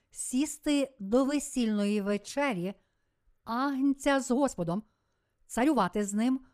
сісти до весільної вечері, агнця з Господом, царювати з Ним